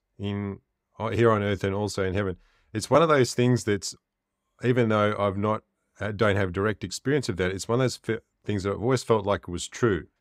in here on Earth and also in heaven. It's one of those things that's even though I've not don't have direct experience of that. It's one of those. things that I've always felt like it was true